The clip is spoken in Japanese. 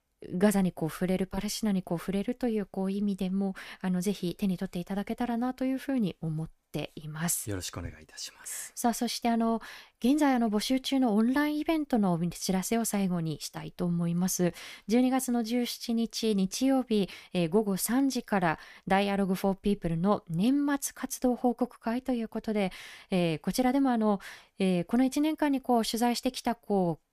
ガザにこう触れるパレシナにこう触れるという,こう意味でもあのぜひ手に取っていただけたらなというふうに思っていますよろしくお願いいたしますさあそしてあの現在あの募集中のオンラインイベントの見知らせを最後にしたいと思います12月の17日日曜日、えー、午後3時からダイアログフォーピープルの年末活動報告会ということで、えー、こちらでもあの、えー、この1年間にこう取材してきた子を